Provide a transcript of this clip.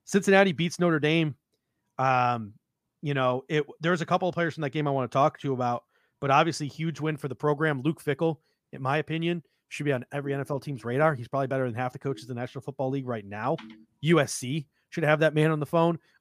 Cincinnati beats Notre Dame. Um, you know, it, there's a couple of players from that game I want to talk to you about, but obviously, huge win for the program. Luke Fickle, in my opinion, should be on every NFL team's radar. He's probably better than half the coaches in the National Football League right now. USC should have that man on the phone.